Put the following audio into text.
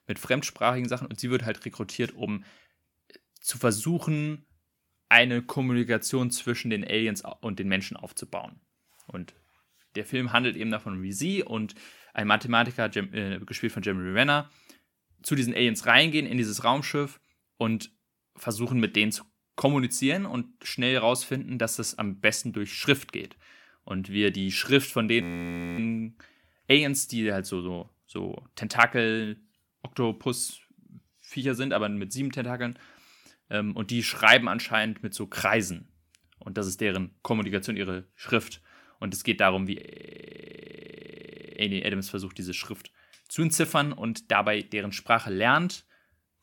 mit fremdsprachigen Sachen. Und sie wird halt rekrutiert, um zu versuchen eine Kommunikation zwischen den Aliens und den Menschen aufzubauen. Und der Film handelt eben davon, wie sie und ein Mathematiker, Jim, äh, gespielt von Jeremy Renner, zu diesen Aliens reingehen, in dieses Raumschiff und versuchen, mit denen zu kommunizieren und schnell herausfinden, dass es das am besten durch Schrift geht. Und wir die Schrift von den Aliens, die halt so, so, so Tentakel-Oktopus-Viecher sind, aber mit sieben Tentakeln, und die schreiben anscheinend mit so Kreisen. Und das ist deren Kommunikation, ihre Schrift. Und es geht darum, wie Annie Adams versucht, diese Schrift zu entziffern und dabei deren Sprache lernt